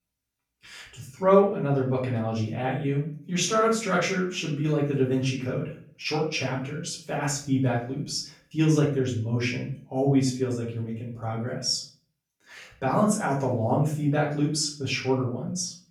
To throw another book analogy at you, your startup structure should be like the Da Vinci Code. Short chapters, fast feedback loops, feels like there's motion, always feels like you're making progress. Balance out the long feedback loops with shorter ones.